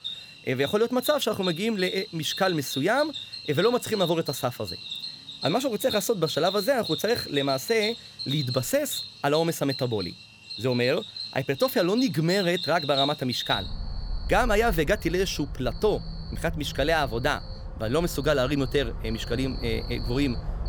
ויכול להיות מצב שאנחנו מגיעים למשקל מסוים ולא מצליחים לעבור את הסף הזה. על מה שאנחנו צריכים לעשות בשלב הזה, אנחנו נצטרך למעשה להתבסס על העומס המטאבולי. זה אומר, ההיפלטופיה לא נגמרת רק ברמת המשקל. גם היה והגעתי לאיזשהו פלטו, מבחינת משקלי העבודה, ואני לא מסוגל להרים יותר משקלים גבוהים